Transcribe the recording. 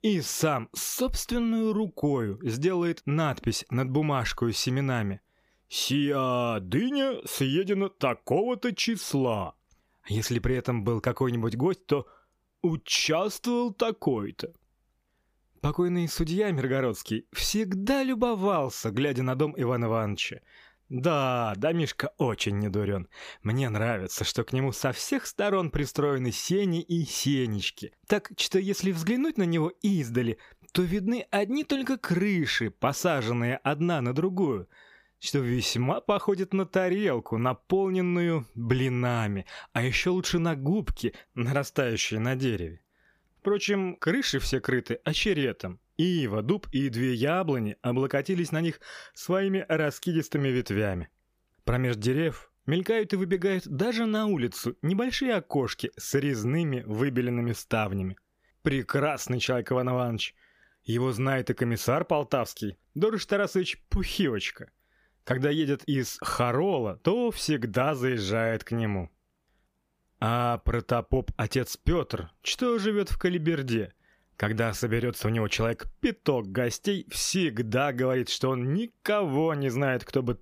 и сам собственную рукою сделает надпись над бумажкой с семенами. «Сия дыня съедена такого-то числа». Если при этом был какой-нибудь гость, то участвовал такой-то. Покойный судья Миргородский всегда любовался, глядя на дом Ивана Ивановича. Да, Мишка очень недурен. Мне нравится, что к нему со всех сторон пристроены сени и сенечки. Так что если взглянуть на него издали, то видны одни только крыши, посаженные одна на другую что весьма походит на тарелку, наполненную блинами, а еще лучше на губки, нарастающие на дереве. Впрочем, крыши все крыты очеретом, и ива, дуб и две яблони облокотились на них своими раскидистыми ветвями. Промеж дерев мелькают и выбегают даже на улицу небольшие окошки с резными выбеленными ставнями. Прекрасный человек Иван Иванович! Его знает и комиссар Полтавский, Дорож Тарасович Пухивочка когда едет из Харола, то всегда заезжает к нему. А протопоп отец Петр, что живет в Калиберде, когда соберется у него человек пяток гостей, всегда говорит, что он никого не знает, кто бы